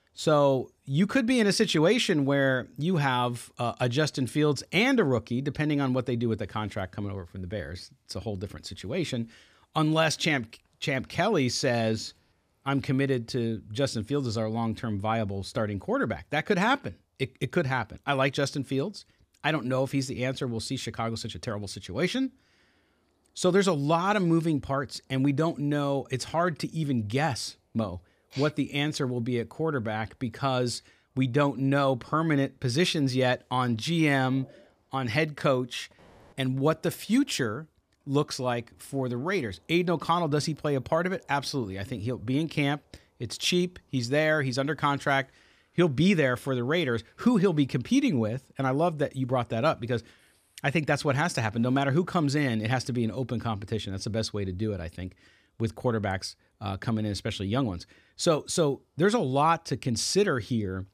So, you could be in a situation where you have a Justin Fields and a rookie, depending on what they do with the contract coming over from the Bears. It's a whole different situation, unless Champ, Champ Kelly says, I'm committed to Justin Fields as our long term viable starting quarterback. That could happen. It, it could happen. I like Justin Fields. I don't know if he's the answer. We'll see Chicago in such a terrible situation. So, there's a lot of moving parts, and we don't know. It's hard to even guess, Mo. What the answer will be at quarterback because we don't know permanent positions yet on GM, on head coach, and what the future looks like for the Raiders. Aiden O'Connell, does he play a part of it? Absolutely. I think he'll be in camp. It's cheap. He's there. He's under contract. He'll be there for the Raiders. Who he'll be competing with. And I love that you brought that up because I think that's what has to happen. No matter who comes in, it has to be an open competition. That's the best way to do it, I think, with quarterbacks. Uh, coming in, especially young ones. So so there's a lot to consider here